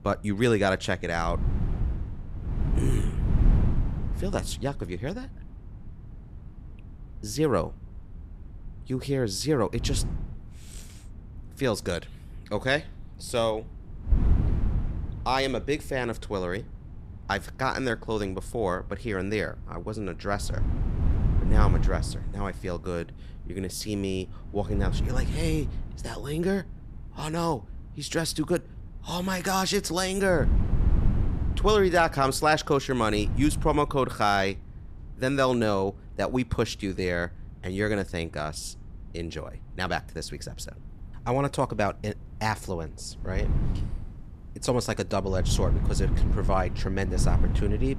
but you really gotta check it out. Feel that Yakov, you hear that? Zero. You hear zero. It just f- feels good. Okay? So I am a big fan of Twillery. I've gotten their clothing before, but here and there. I wasn't a dresser, but now I'm a dresser. Now I feel good. You're going to see me walking down. The street. You're like, hey, is that Langer? Oh, no, he's dressed too good. Oh, my gosh, it's Langer. Twillery.com slash kosher money. Use promo code Chai. Then they'll know that we pushed you there and you're going to thank us. Enjoy. Now, back to this week's episode. I want to talk about an affluence, right? it's almost like a double-edged sword because it can provide tremendous opportunity